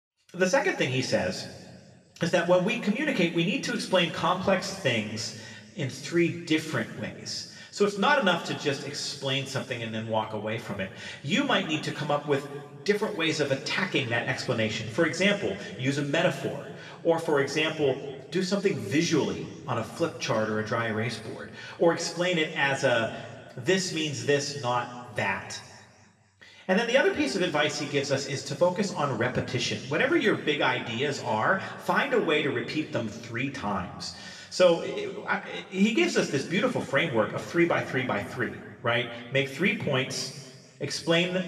The second thing he says, is that when we communicate we need to explain complex things in three different ways. So it's not enough to just explain something and then walk away from it. You might need to come up with different ways of attacking that explanation. For example, use a metaphor, or for example, do something visually on a flip chart or a dry erase board, or explain it as a this means this not that. And then the other piece of advice he gives us is to focus on repetition. Whatever your big ideas are, find a way to repeat them three times. So it, it, he gives us this beautiful framework of three by three by three, right? Make three points, explain